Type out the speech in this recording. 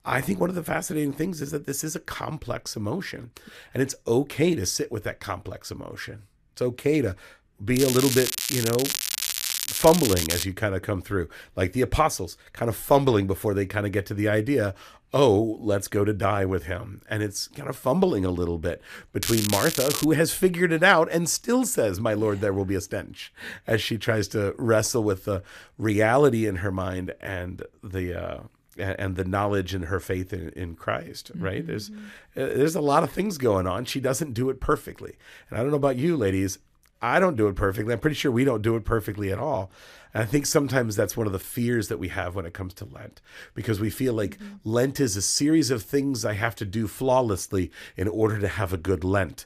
I think one of the fascinating things is that this is a complex emotion, and it's okay to sit with that complex emotion. It's okay to be a little bit, you know, fumbling as you kind of come through, like the apostles kind of fumbling before they kind of get to the idea, oh, let's go to die with him. And it's kind of fumbling a little bit between Martha, who has figured it out and still says, my Lord, there will be a stench, as she tries to wrestle with the reality in her mind and the. Uh, and the knowledge and her faith in Christ right mm-hmm. there's there's a lot of things going on she doesn't do it perfectly and I don't know about you ladies I don't do it perfectly I'm pretty sure we don't do it perfectly at all. I think sometimes that's one of the fears that we have when it comes to Lent because we feel like mm-hmm. Lent is a series of things I have to do flawlessly in order to have a good Lent